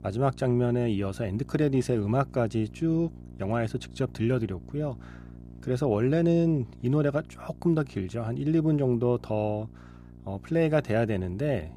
마지막 장면에 이어서 엔드 크레딧의 음악까지 쭉 영화에서 직접 들려드렸고요. 그래서 원래는 이 노래가 조금 더 길죠. 한 1~2분 정도 더 어, 플레이가 돼야 되는데